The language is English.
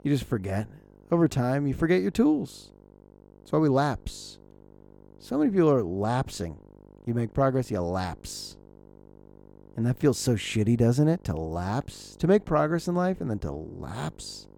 you just forget. Over time, you forget your tools. That's why we lapse. So many people are lapsing. You make progress, you lapse. And that feels so shitty, doesn't it? To lapse, to make progress in life, and then to lapse.